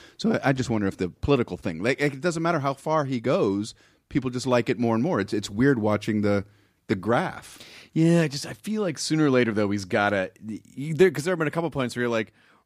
So I, I just wonder if the political thing, like it doesn't matter how far he goes, people just like it more and more. It's, it's weird watching the the graph. Yeah, just I feel like sooner or later though he's gotta, because he, there, there have been a couple points where you're like,